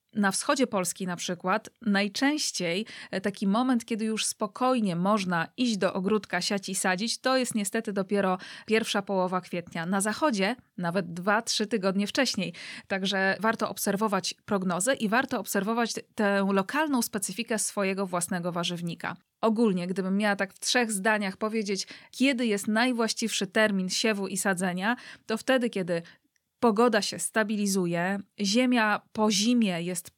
Na wschodzie Polski na przykład najczęściej taki moment, kiedy już spokojnie można iść do ogródka, siać i sadzić, to jest niestety dopiero pierwsza połowa kwietnia. Na zachodzie nawet dwa, trzy tygodnie wcześniej. Także warto obserwować prognozę i warto obserwować tę lokalną specyfikę swojego własnego warzywnika. Ogólnie gdybym miała tak w trzech zdaniach powiedzieć, kiedy jest najwłaściwszy termin siewu i sadzenia, to wtedy, kiedy Pogoda się stabilizuje, ziemia po zimie jest